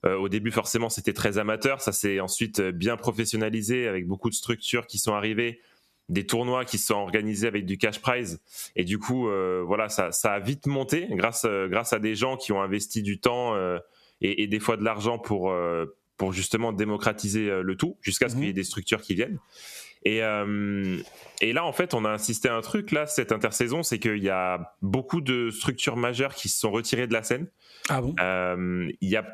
euh, début, forcément, c'était très amateur. Ça s'est ensuite bien professionnalisé avec beaucoup de structures qui sont arrivées, des tournois qui sont organisés avec du cash prize. Et du coup, euh, voilà, ça, ça a vite monté grâce, grâce à des gens qui ont investi du temps euh, et, et des fois de l'argent pour... Euh, pour justement démocratiser le tout jusqu'à mmh. ce qu'il y ait des structures qui viennent. Et, euh, et là, en fait, on a insisté à un truc, là, cette intersaison, c'est qu'il y a beaucoup de structures majeures qui se sont retirées de la scène. Ah bon euh, Il n'y a